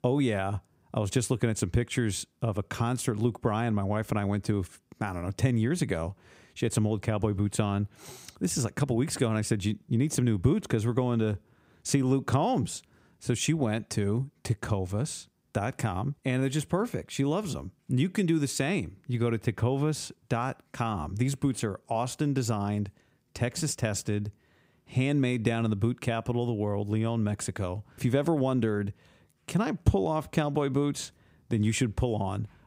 oh, yeah. I was just looking at some pictures of a concert Luke Bryan, my wife and I went to, I don't know, 10 years ago. She had some old cowboy boots on. This is like a couple weeks ago, and I said, you, you need some new boots because we're going to see Luke Combs. So she went to tecovas.com, and they're just perfect. She loves them. You can do the same. You go to tecovas.com. These boots are Austin-designed, Texas-tested, handmade down in the boot capital of the world, Leon, Mexico. If you've ever wondered, can I pull off cowboy boots? Then you should pull on